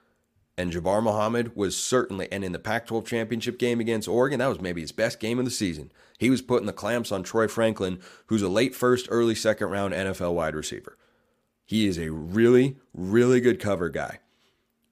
And Jabbar Muhammad was certainly, and in the Pac 12 championship game against Oregon, that was maybe his best game of the season. He was putting the clamps on Troy Franklin, who's a late first, early second round NFL wide receiver. He is a really, really good cover guy.